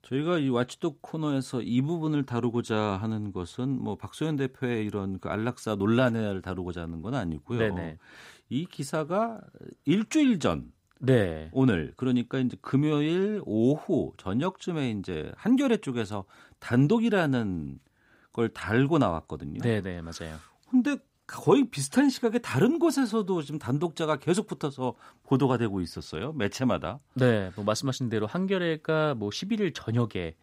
저희가 이 와치독 코너에서 이 부분을 다루고자 하는 것은 뭐 박수현 대표의 이런 그 안락사 논란을 다루고자 하는 건 아니고요. 네이 기사가 일주일 전, 네. 오늘 그러니까 이제 금요일 오후 저녁쯤에 이제 한겨레 쪽에서 단독이라는 걸 달고 나왔거든요. 네네 맞아요. 그데 거의 비슷한 시각에 다른 곳에서도 지금 단독자가 계속 붙어서 보도가 되고 있었어요. 매체마다. 네, 뭐 말씀하신 대로 한겨레가 뭐 11일 저녁에 네.